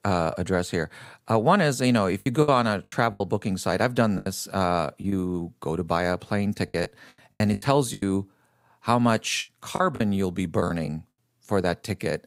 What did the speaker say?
address here. Uh, one is you know if you go on a travel booking site, I've done this. Uh, you go to buy a plane ticket, and it tells you how much carbon you'll be burning for that ticket,